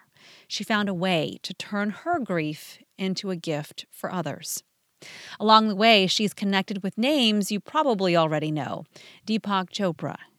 She found a way to turn her grief into a gift for others. Along the way, she's connected with names you probably already know Deepak Chopra,